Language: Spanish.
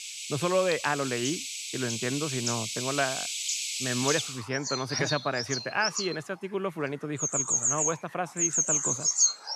no solo de, ah, lo leí y lo entiendo, sino tengo la memoria suficiente, no sé qué sea, para decirte, ah, sí, en este artículo fulanito dijo tal cosa, ¿no? O esta frase dice tal cosa.